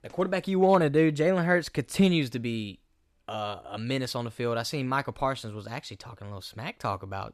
the quarterback you wanted dude Jalen Hurts continues to be uh, a menace on the field I seen Michael Parsons was actually talking a little smack talk about